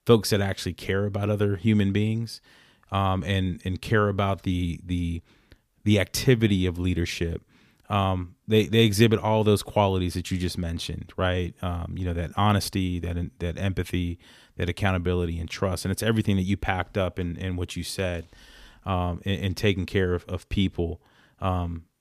folks that actually care about other human beings, um, and and care about the the the activity of leadership, um, they they exhibit all those qualities that you just mentioned, right? Um, you know, that honesty, that that empathy, that accountability, and trust, and it's everything that you packed up in, in what you said, and um, in, in taking care of, of people. Um,